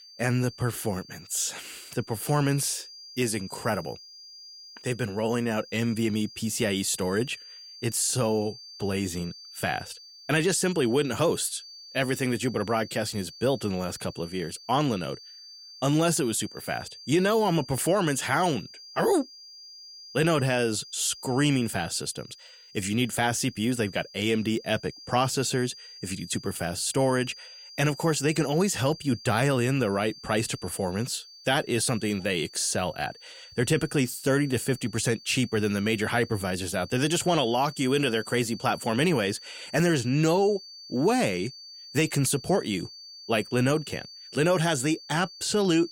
and the performance the performance is incredible. They've been rolling out MVME PCIe storage. It's so blazing fast, and I just simply wouldn't host everything that Jupiter Broadcasting has built in the last couple of years on Linode unless it was super fast. You know, I'm a performance hound. Arroo! Linode has screaming fast systems. If you need fast CPUs, they've got AMD EPIC processors. If you need super fast storage, and of course, they can always help you dial in the right price to performance. That is something they excel at. They're typically 30 to 50% cheaper than the major hypervisors out there. They just want to lock you into their crazy platform anyways. And there's no way they can support you like Linode can. Linode has the